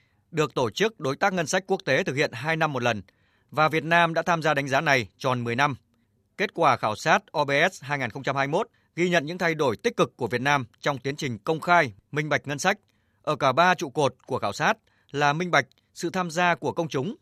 được Tổ chức Đối tác Ngân sách Quốc tế thực hiện 2 năm một lần, và Việt Nam đã tham gia đánh giá này tròn 10 năm kết quả khảo sát OBS 2021 ghi nhận những thay đổi tích cực của Việt Nam trong tiến trình công khai, minh bạch ngân sách. Ở cả ba trụ cột của khảo sát là minh bạch, sự tham gia của công chúng